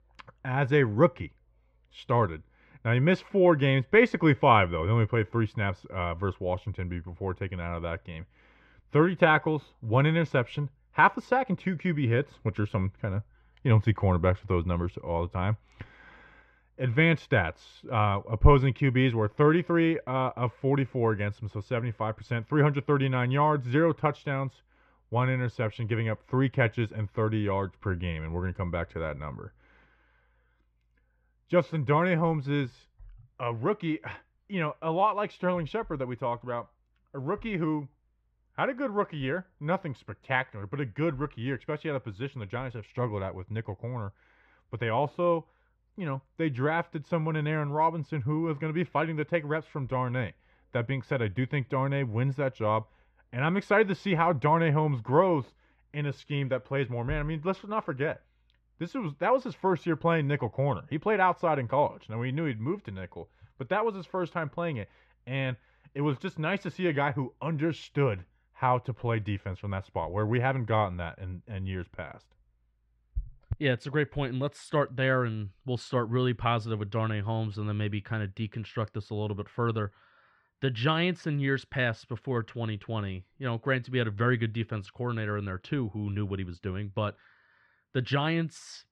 As a rookie, started. Now, he missed four games, basically five, though. He only played three snaps uh, versus Washington before taking out of that game. 30 tackles, one interception, half a sack, and two QB hits, which are some kind of, you don't see cornerbacks with those numbers all the time. Advanced stats. Uh, opposing QBs were 33 uh, of 44 against them, so 75%. 339 yards, zero touchdowns, one interception, giving up three catches and 30 yards per game. And we're going to come back to that number. Justin Darnay Holmes is a rookie, you know, a lot like Sterling Shepard that we talked about, a rookie who had a good rookie year. Nothing spectacular, but a good rookie year, especially at a position the Giants have struggled at with nickel corner, but they also you know, they drafted someone in Aaron Robinson who is going to be fighting to take reps from Darnay. That being said, I do think Darnay wins that job. And I'm excited to see how Darnay Holmes grows in a scheme that plays more. Man, I mean, let's not forget, this was, that was his first year playing nickel corner. He played outside in college. Now, we knew he'd moved to nickel, but that was his first time playing it. And it was just nice to see a guy who understood how to play defense from that spot, where we haven't gotten that in, in years past. Yeah, it's a great point, and let's start there, and we'll start really positive with Darnay Holmes and then maybe kind of deconstruct this a little bit further. The Giants in years past before 2020, you know, granted we had a very good defense coordinator in there too who knew what he was doing, but the Giants